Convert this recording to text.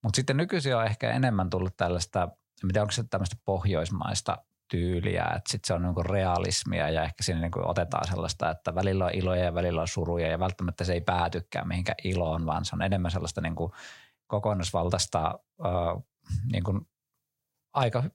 Mutta sitten nykyisin on ehkä enemmän tullut tällaista, mitä onko se tämmöistä pohjoismaista tyyliä, että sitten se on niinku realismia ja ehkä siinä niinku otetaan sellaista, että välillä on iloja ja välillä on suruja ja välttämättä se ei päätykään mihinkään iloon, vaan se on enemmän sellaista niinku kokonaisvaltaista ö, niinku aika,